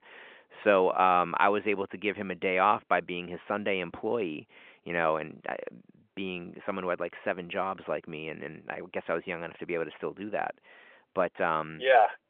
so um, i was able to give him a day off by being his sunday employee you know and being someone who had like seven jobs like me and, and i guess i was young enough to be able to still do that but, um,